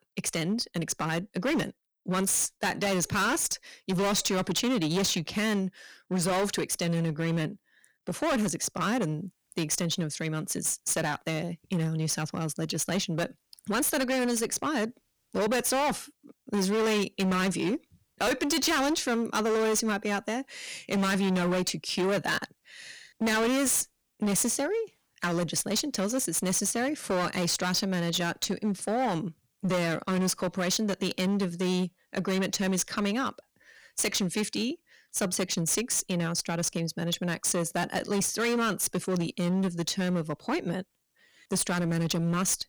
extend an expired agreement. Once that date has passed, you've lost your opportunity. Yes, you can resolve to extend an agreement before it has expired, and the extension of three months is set out there in our New South Wales legislation. But once that agreement has expired, all bets are off. There's really, in my view, Open to challenge from other lawyers who might be out there. In my view, no way to cure that. Now, it is necessary, our legislation tells us it's necessary for a strata manager to inform their owner's corporation that the end of the agreement term is coming up. Section 50, subsection 6 in our Strata Schemes Management Act says that at least three months before the end of the term of appointment, the strata manager must